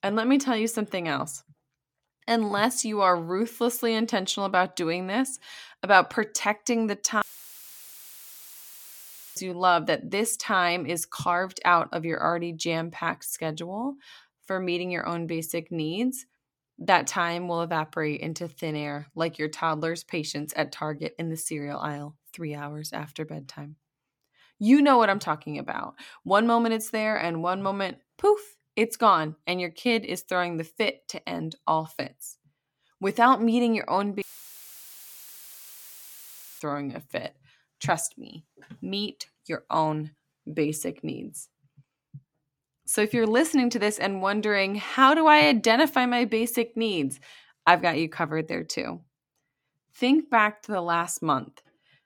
And let me tell you something else unless you are ruthlessly intentional about doing this about protecting the time those you love that this time is carved out of your already jam-packed schedule for meeting your own basic needs that time will evaporate into thin air like your toddler's patience at Target in the cereal aisle 3 hours after bedtime you know what i'm talking about one moment it's there and one moment poof it's gone, and your kid is throwing the fit to end all fits. Without meeting your own basic throwing a fit. Trust me, meet your own basic needs. So, if you're listening to this and wondering, how do I identify my basic needs? I've got you covered there too. Think back to the last month.